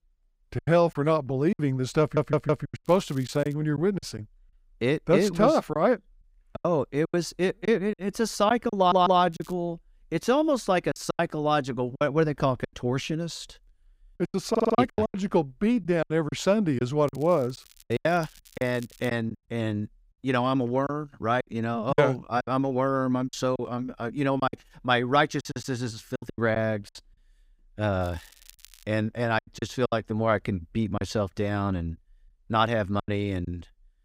to hell for not believing the stuff you were supposed to be saying when you're witnessing it that's it tough was... right oh it was it, it it it's a psychological it's almost like a psychological what do they call contortionist it's a psychological yeah. beat down every sunday is what it was yeah and and and you know I'm a worm, right? You know, oh, yeah. I, I'm a worm. I'm so, i uh, you know, my, my righteousness is, is filthy rags, uh, and and I just feel like the more I can beat myself down and not have money and